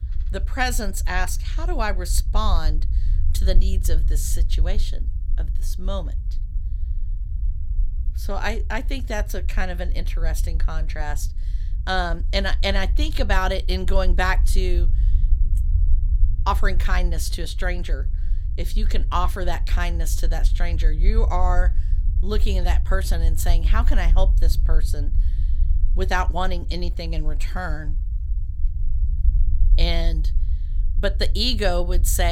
the presence asks, how do I respond to the needs of this situation of this moment? So I I think that's a kind of an interesting contrast. Um and I, and I think about it in going back to offering kindness to a stranger. If you can offer that kindness to that stranger, you are Looking at that person and saying, How can I help this person without wanting anything in return? And, but the ego would